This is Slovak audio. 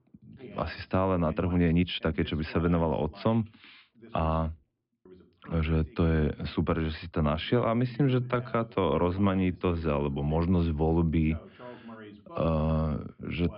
asi stále na trhu nie je nič také, čo by sa venovalo otcom. A že to je super, že si to našiel. A myslím, že takáto rozmanitosť alebo možnosť voľby Uh, že